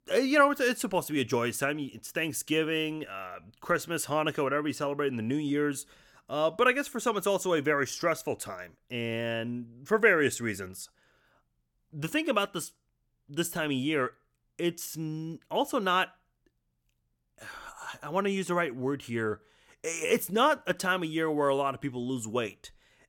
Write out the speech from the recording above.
You know, it's, it's supposed to be a joyous time. It's Thanksgiving, uh, Christmas, Hanukkah, whatever you celebrate in the New Year's. Uh, but I guess for some, it's also a very stressful time, and for various reasons. The thing about this this time of year, it's also not. I want to use the right word here. It's not a time of year where a lot of people lose weight,